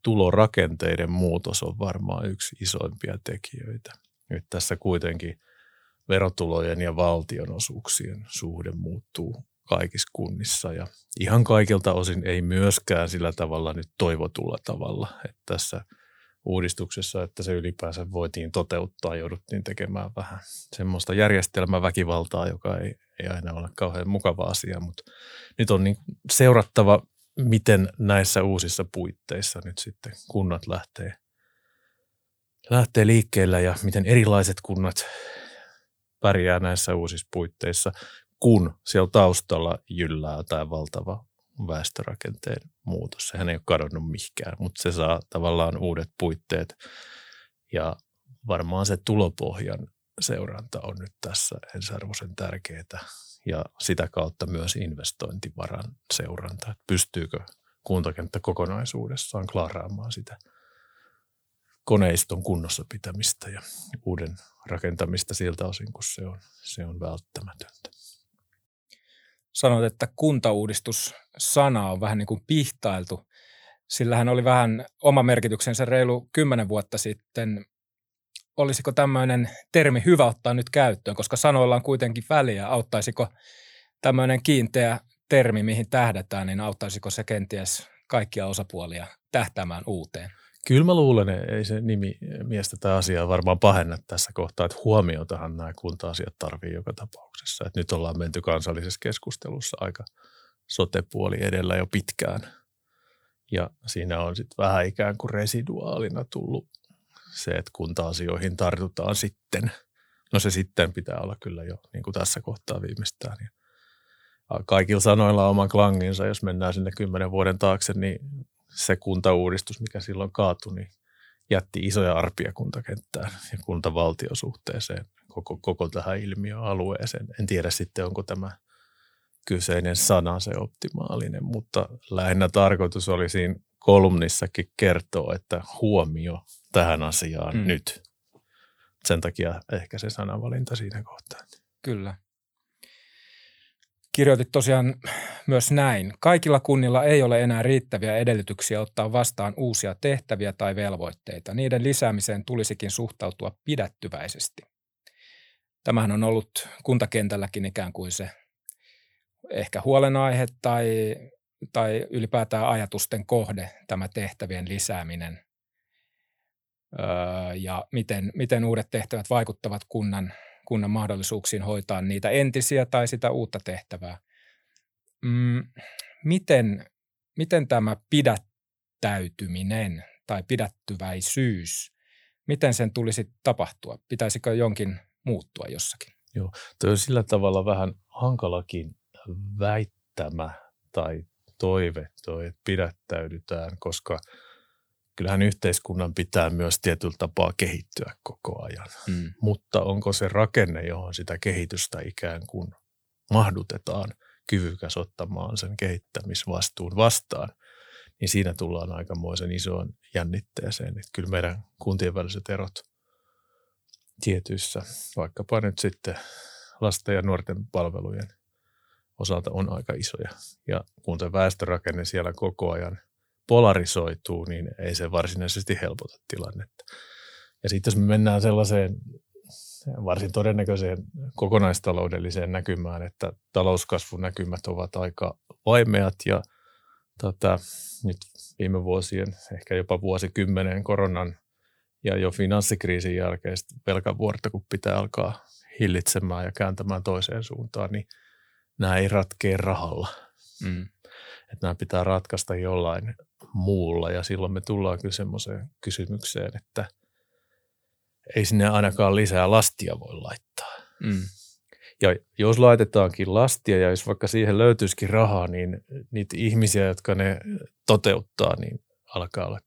tulorakenteiden muutos on varmaan yksi isoimpia tekijöitä. Nyt tässä kuitenkin verotulojen ja valtion osuuksien suhde muuttuu kaikissa kunnissa ja ihan kaikilta osin ei myöskään sillä tavalla nyt toivotulla tavalla, että tässä uudistuksessa, että se ylipäänsä voitiin toteuttaa. Jouduttiin tekemään vähän semmoista järjestelmäväkivaltaa, joka ei, ei aina ole kauhean mukava asia, mutta nyt on niin seurattava, miten näissä uusissa puitteissa nyt sitten kunnat lähtee, lähtee liikkeelle ja miten erilaiset kunnat pärjää näissä uusissa puitteissa, kun siellä taustalla jyllää tämä valtava väestörakenteen muutos. Sehän ei ole kadonnut mihinkään, mutta se saa tavallaan uudet puitteet. Ja varmaan se tulopohjan seuranta on nyt tässä ensiarvoisen tärkeää. Ja sitä kautta myös investointivaran seuranta, että pystyykö kuntakenttä kokonaisuudessaan klaaraamaan sitä koneiston kunnossa pitämistä ja uuden rakentamista siltä osin, kun se on, se on välttämätöntä sanoit, että kuntauudistus sana on vähän niin kuin pihtailtu. Sillähän oli vähän oma merkityksensä reilu kymmenen vuotta sitten. Olisiko tämmöinen termi hyvä ottaa nyt käyttöön, koska sanoilla on kuitenkin väliä. Auttaisiko tämmöinen kiinteä termi, mihin tähdetään, niin auttaisiko se kenties kaikkia osapuolia tähtämään uuteen? Kyllä mä luulen, että ei se nimi miestä tätä asiaa varmaan pahenna tässä kohtaa, että huomiotahan nämä kunta-asiat tarvii joka tapauksessa. Että nyt ollaan menty kansallisessa keskustelussa aika sotepuoli edellä jo pitkään. Ja siinä on sitten vähän ikään kuin residuaalina tullut se, että kunta-asioihin tartutaan sitten. No se sitten pitää olla kyllä jo niin kuin tässä kohtaa viimeistään. Ja kaikilla sanoilla oman klanginsa, jos mennään sinne kymmenen vuoden taakse, niin se kuntauudistus, mikä silloin kaatui, niin jätti isoja arpia kuntakenttään ja kuntavaltiosuhteeseen koko, koko tähän ilmiöalueeseen. En tiedä sitten, onko tämä kyseinen sana se optimaalinen, mutta lähinnä tarkoitus oli siinä kolumnissakin kertoa, että huomio tähän asiaan mm. nyt. Sen takia ehkä se sanavalinta siinä kohtaa. Kyllä kirjoitit tosiaan myös näin. Kaikilla kunnilla ei ole enää riittäviä edellytyksiä ottaa vastaan uusia tehtäviä tai velvoitteita. Niiden lisäämiseen tulisikin suhtautua pidättyväisesti. Tämähän on ollut kuntakentälläkin ikään kuin se ehkä huolenaihe tai, tai ylipäätään ajatusten kohde tämä tehtävien lisääminen öö, ja miten, miten uudet tehtävät vaikuttavat kunnan kunnan mahdollisuuksiin hoitaa niitä entisiä tai sitä uutta tehtävää. Miten, miten tämä pidättäytyminen tai pidättyväisyys, miten sen tulisi tapahtua? Pitäisikö jonkin muuttua jossakin? Joo, tuo on sillä tavalla vähän hankalakin väittämä tai toive tuo, että pidättäydytään, koska – Kyllähän yhteiskunnan pitää myös tietyllä tapaa kehittyä koko ajan. Hmm. Mutta onko se rakenne, johon sitä kehitystä ikään kuin mahdutetaan, kyvykäs ottamaan sen kehittämisvastuun vastaan, niin siinä tullaan aikamoisen isoon jännitteeseen. Että kyllä meidän kuntien väliset erot tietyissä, vaikkapa nyt sitten lasten ja nuorten palvelujen osalta, on aika isoja. Ja kunta väestörakenne siellä koko ajan polarisoituu, niin ei se varsinaisesti helpota tilannetta. Ja sitten jos me mennään sellaiseen varsin todennäköiseen kokonaistaloudelliseen näkymään, että talouskasvun näkymät ovat aika vaimeat ja tätä, nyt viime vuosien, ehkä jopa vuosikymmenen koronan ja jo finanssikriisin jälkeen pelkän vuotta, kun pitää alkaa hillitsemään ja kääntämään toiseen suuntaan, niin nämä ei ratkea rahalla. Mm. nämä pitää ratkaista jollain muulla ja silloin me tullaan kyllä semmoiseen kysymykseen, että ei sinne ainakaan lisää lastia voi laittaa. Mm. Ja jos laitetaankin lastia ja jos vaikka siihen löytyisikin rahaa, niin niitä ihmisiä, jotka ne toteuttaa, niin alkaa olla